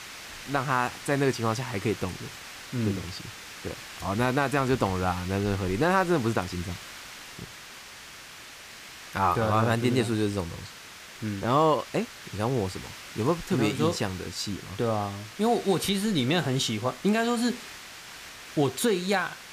让它在那个情况下还可以动的的、嗯、东西。对，哦，那那这样就懂了啊，那就合理。那它真的不是打心脏，嗯，啊，反正点解素就是这种东西。嗯，然后哎、欸，你刚问我什么？有没有特别影响的戏吗？对啊，因为我,我其实里面很喜欢，应该说是我最压